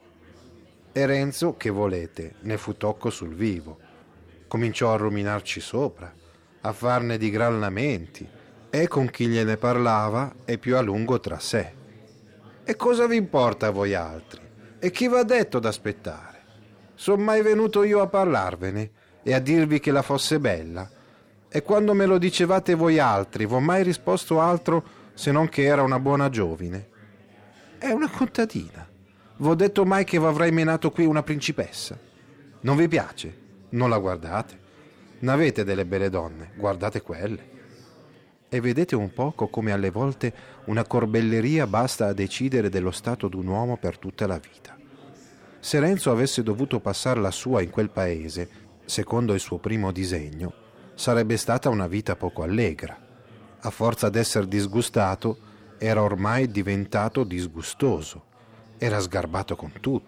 E Renzo, che volete, ne fu tocco sul vivo. Cominciò a ruminarci sopra, a farne di gran lamenti, e con chi gliene parlava e più a lungo tra sé. E cosa vi importa a voi altri? E chi va detto d'aspettare? Sono mai venuto io a parlarvene e a dirvi che la fosse bella? E quando me lo dicevate voi altri, v'ho mai risposto altro? Se non che era una buona giovine. È una contadina. V'ho detto mai che avrei menato qui una principessa? Non vi piace? Non la guardate? N'avete delle belle donne? Guardate quelle. E vedete un poco come alle volte una corbelleria basta a decidere dello stato d'un uomo per tutta la vita. Se Renzo avesse dovuto passare la sua in quel paese, secondo il suo primo disegno, sarebbe stata una vita poco allegra. A forza d'essere disgustato, era ormai diventato disgustoso. Era sgarbato con